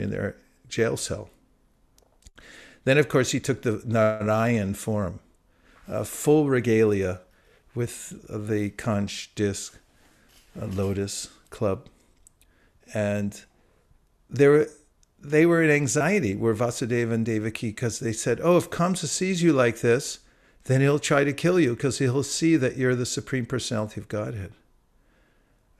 in their jail cell. Then of course he took the Narayan form, a full regalia with the conch, Disk Lotus Club. And there They were in anxiety, were Vasudeva and Devaki, because they said, "Oh, if Kamsa sees you like this, then he'll try to kill you, because he'll see that you're the supreme personality of Godhead."